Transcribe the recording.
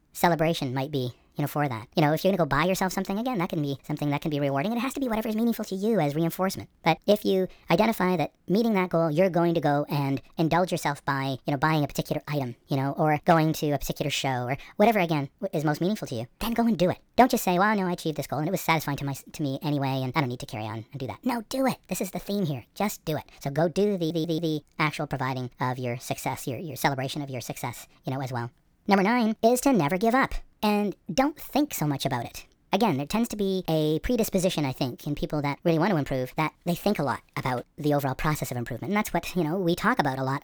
celebration might be you know for that. You know, if you're going to go buy yourself something again, that can be something that can be rewarding and it has to be whatever is meaningful to you as reinforcement. But if you identify that meeting that goal, you're going to go and indulge yourself by, you know, buying a particular item, you know, or going to a particular show or whatever again is most meaningful to you, then go and do it. Don't just say, well, no, I achieved this goal and it was satisfying to, my, to me anyway, and I don't need to carry on and do that. No, do it. This is the theme here. Just do it. So go do the actual providing of your success, your, your celebration of your success, you know, as well. Number nine is to never give up and don't think so much about it. Again, there tends to be a predisposition, I think, in people that really want to improve that they think a lot about the overall process of improvement and that's what you know we talk about a lot